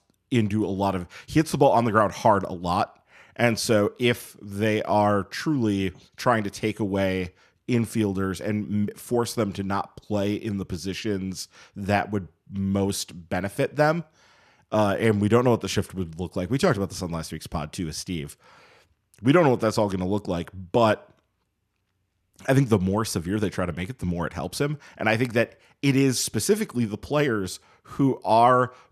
into a lot of he hits the ball on the ground hard a lot and so if they are truly trying to take away infielders and force them to not play in the positions that would most benefit them uh, and we don't know what the shift would look like we talked about this on last week's pod too with steve we don't know what that's all going to look like but i think the more severe they try to make it the more it helps him and i think that it is specifically the players who are